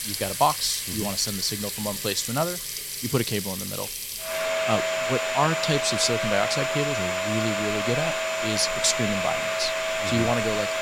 you've got a box you mm-hmm. want to send the signal from one place to another you put a cable in the middle uh, what our types of silicon dioxide cables are really really good at is extreme environments mm-hmm. so you want to go like